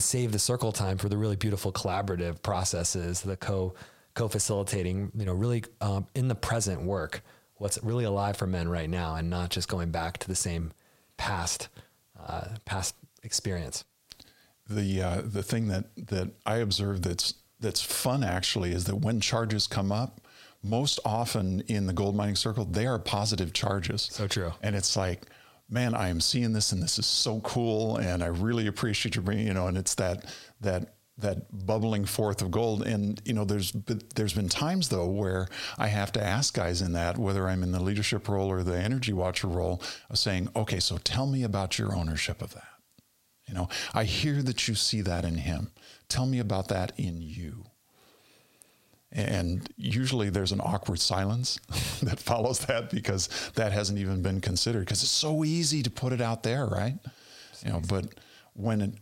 save the circle time for the really beautiful collaborative processes. The co co facilitating, you know, really um, in the present work. What's really alive for men right now, and not just going back to the same past uh, past experience. The uh, the thing that that I observe that's that's fun actually is that when charges come up, most often in the gold mining circle, they are positive charges. So true, and it's like. Man, I am seeing this, and this is so cool. And I really appreciate you bringing, you know. And it's that that that bubbling forth of gold. And you know, there's there's been times though where I have to ask guys in that whether I'm in the leadership role or the energy watcher role, saying, okay, so tell me about your ownership of that. You know, I hear that you see that in him. Tell me about that in you. And usually, there's an awkward silence that follows that because that hasn't even been considered because it's so easy to put it out there, right? Exactly. You know, but when it,